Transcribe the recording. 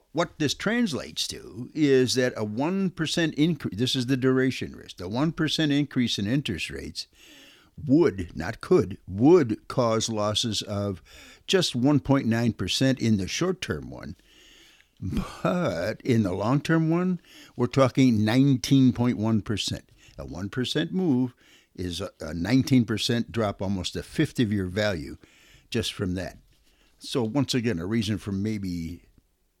what this translates to is that a 1% increase, this is the duration risk, the 1% increase in interest rates would, not could, would cause losses of just 1.9% in the short term one but in the long-term one, we're talking 19.1%. a 1% move is a 19% drop almost a fifth of your value just from that. so once again, a reason for maybe